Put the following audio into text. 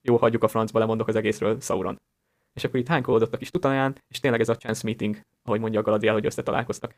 jó, hagyjuk a francba, lemondok az egészről Sauron. És akkor itt hánykolódott a kis tutalán, és tényleg ez a chance meeting ahogy mondja a Galadriel, hogy összetalálkoztak.